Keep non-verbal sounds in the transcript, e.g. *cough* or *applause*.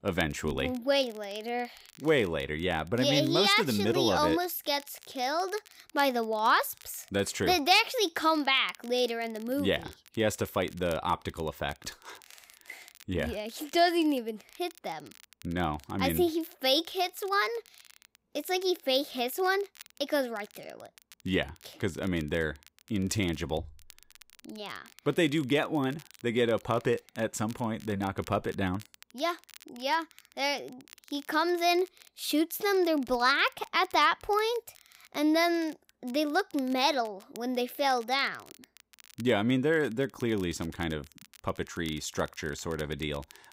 eventually Way later Way later yeah but yeah, i mean most of the middle of it almost gets killed by the wasps That's true they, they actually come back later in the movie Yeah He has to fight the optical effect *laughs* Yeah Yeah he doesn't even hit them No i mean I see he fake hits one It's like he fake hits one it goes right through it yeah, because I mean they're intangible. Yeah, but they do get one. They get a puppet at some point. They knock a puppet down. Yeah, yeah. They're, he comes in, shoots them. They're black at that point, and then they look metal when they fell down. Yeah, I mean they're they're clearly some kind of puppetry structure, sort of a deal. I